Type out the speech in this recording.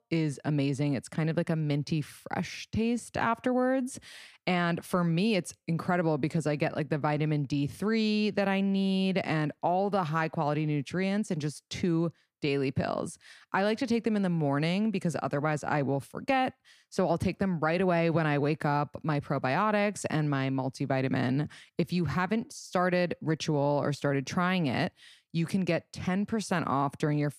is amazing. It's kind of like a minty, fresh taste afterwards. And for me, it's incredible because I get like the vitamin D3 that I need and all the high quality nutrients and just two daily pills i like to take them in the morning because otherwise i will forget so i'll take them right away when i wake up my probiotics and my multivitamin if you haven't started ritual or started trying it you can get 10% off during your